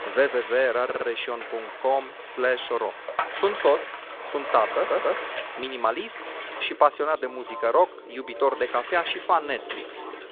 www.rareșion.com ro. Sunt soț, sunt tată, minimalist și pasionat de muzică rock, iubitor de cafea și fan Netflix.